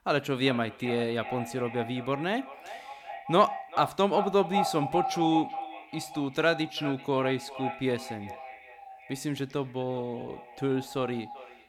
ale čo viem, aj tie Japonci robia výborné. No a v tom období som počul istú tradičnú korejskú pieseň. Myslím, že to bol Tu Sorry